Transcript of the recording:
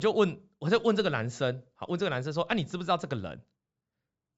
就问，我就问这个男生，好，问这个男生说，啊，你知不知道这个人